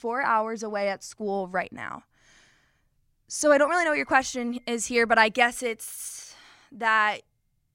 hours away at school right now. So I don't really know what your question is here, but I guess it's that